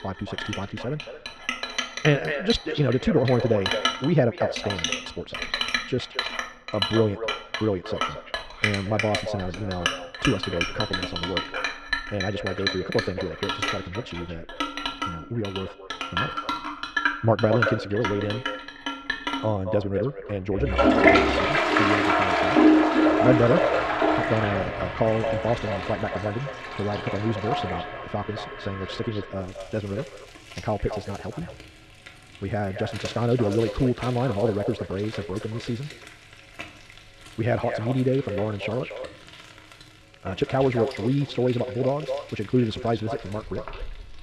526 2527. And just, you know, to two door horn today, we had an outstanding sports section. Just a brilliant. Brilliant section. And my boss had sent out an email to us today to compliment us on the work. And I just want to go through a couple of things really quick just to try to convince you that, you know, we are worth the money. Mark Bradley and Ken Segura weighed in on Desmond Ritter and Georgia, not looking so great this season. Two really good columns there. Ledbetter hopped on a, a call in Boston on the flight back from London. To write a couple of news bursts about the Falcons, saying they're sticking with uh, Desmond Ritter, and Kyle Pitts is not healthy. We had Justin Toscano do a really cool timeline of all the records the Braves have broken this season. We had Hawks Media Day from Lauren and Charlotte. Uh, Chip Towers wrote three stories about the Bulldogs, which included a surprise visit from Mark Richt.